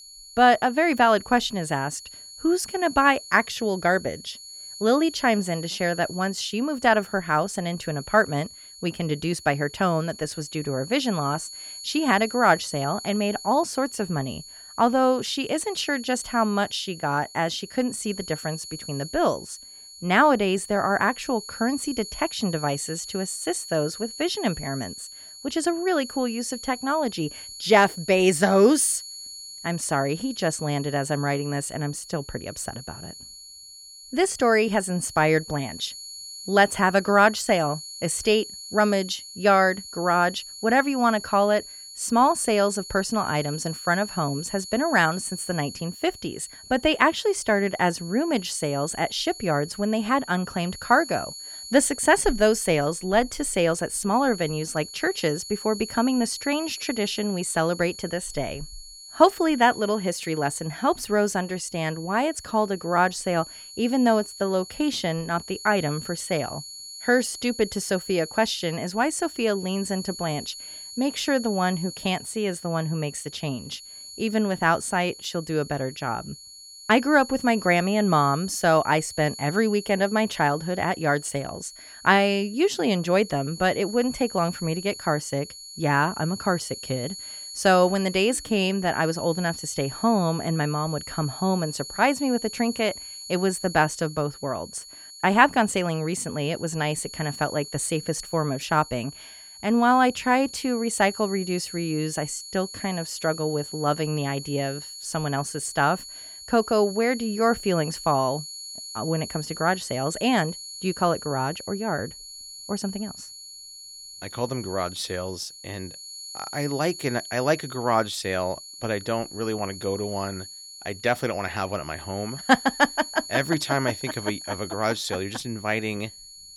But a very valid question is asked who's going to buy actual garbage? Lily chimes in to share that once she moved out of her house and into an apartment, we can deduce by her tone that this was due to her vision loss, she had a garage sale and made all sorts of money. Although she isn't sure just how much she got, as she couldn't see the difference between the bills. Nowadays, there are actual currency detection devices to assist those with vision impairments, which is a really cool use of technology. Jeff Bezos! I'm sorry, he just landed as I'm writing this, and I'm still pretty upset about it. This story has inspired Blanche. Let's have a garage sale. Estate, rummage, yard, garage, whatever you want to call it. Small sales of personal items in front of homes has been around since the 1950s, but they actually started as rummage sales at shipyards when they had unclaimed cargo. The success of those sales led to sales at smaller venues like churches before becoming the strange tradition we celebrate to this day. Hopefully that little history lesson helps Rose understand why it's called a garage sale even though it's the location not the item for sale. Her stupid to Sophia question is why Sophia leans into Blanche. Make sure the one who can't see is the one who makes the change. Even without sight, she'll do a better job. I grew up with my Grammy and mom, so I spent every weekend of my childhood at yard sales. I usually enjoyed them, but it wouldn't take long for me to get carsick. Yeah, I'm a carsick kid. So when the days came that I was old enough to stay home and my mom would come home and surprise me with a trinket, it was the best of both worlds. I have gone sailing recently. It was nice. It kind of felt like the safest form of shopping. And while I try to recycle, reduce, reuse, I still kind of struggle with loving the idea of someone else's stuff. Coco, where do your feelings fall when it comes to garage sales? And do you call it garage or yard or something else? I call them garage sales and I like and I like a garage sale, but I don't really want to go to one. I definitely don't want to have one at my home. Every time I think of a of a garage sale, you're just inviting